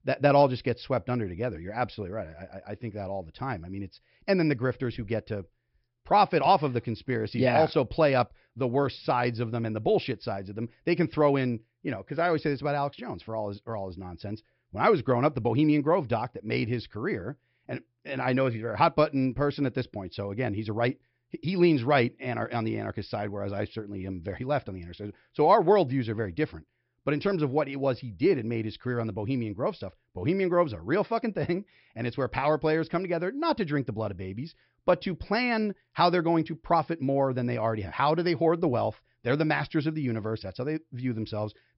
That, that all just gets swept under together. You're absolutely right. I, I think that all the time. I mean, it's, and then the grifters who get to, profit off of the conspiracy yeah. also play up the worst sides of them and the bullshit sides of them. They can throw in, you know, because I always say this about Alex Jones for all his for all his nonsense. When I was growing up, the Bohemian Grove doc that made his career, and and I know he's a very hot button person at this point. So again, he's a right he leans right are on the anarchist side, whereas I certainly am very left on the anarchist side. So our worldviews are very different. But in terms of what it was he did and made his career on the Bohemian Grove stuff, Bohemian Grove's a real fucking thing. And it's where power players come together not to drink the blood of babies. But to plan how they're going to profit more than they already have. How do they hoard the wealth? They're the masters of the universe. That's how they view themselves.